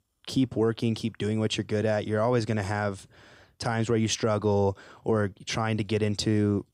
keep working, keep doing what you're good at. you're always going to have. Times where you struggle or trying to get into